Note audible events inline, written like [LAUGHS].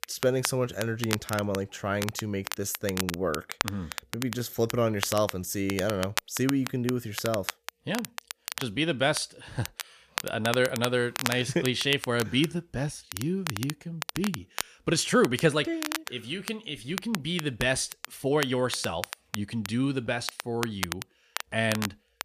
spending so much energy and time on like trying to make this thing work mm-hmm. maybe just flip it on yourself and see i don't know see what you can do with yourself yeah just be the best [LAUGHS] another another nice cliche for [LAUGHS] it be the best you you can be but it's true because like Deed. if you can if you can be the best for yourself you can do the best for you and